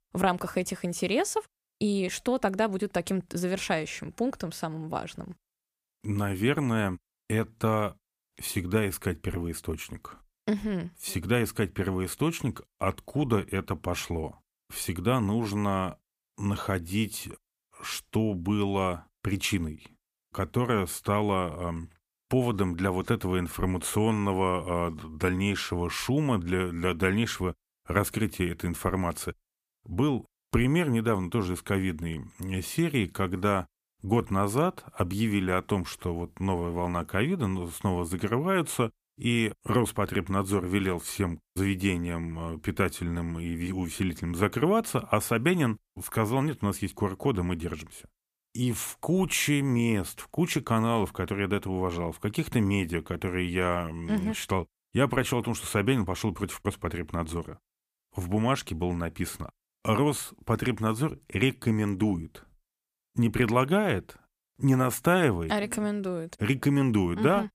в рамках этих интересов. И что тогда будет таким завершающим пунктом самым важным? Наверное, это всегда искать первоисточник. Всегда искать первоисточник, откуда это пошло. Всегда нужно находить, что было причиной, которая стала поводом для вот этого информационного дальнейшего шума, для, для дальнейшего раскрытия этой информации. Был пример недавно тоже из ковидной серии, когда год назад объявили о том, что вот новая волна ковида снова закрывается. И Роспотребнадзор велел всем заведениям питательным и увеселительным закрываться, а Собянин сказал, нет, у нас есть QR-коды, мы держимся. И в куче мест, в куче каналов, которые я до этого уважал, в каких-то медиа, которые я uh-huh. читал, я прочел о том, что Собянин пошел против Роспотребнадзора. В бумажке было написано, Роспотребнадзор рекомендует, не предлагает, не настаивает, а рекомендует. Рекомендует, uh-huh. да?